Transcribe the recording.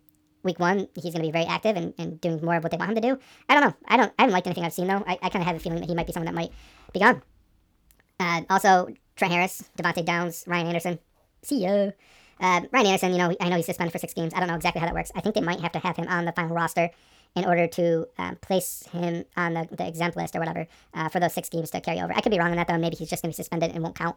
week one he's going to be very active and, and doing more of what they want him to do i don't know i don't i haven't liked anything i've seen though i, I kind of have a feeling that he might be someone that might be gone uh, also Trey Harris, Devonte Downs, Ryan Anderson, CEO. Uh, Ryan Anderson, you know, I know he's suspended for six games. I don't know exactly how that works. I think they might have to have him on the final roster in order to um, place him on the the exempt list or whatever uh, for those six games to carry over. I could be wrong on that though, maybe he's just going to be suspended and won't count.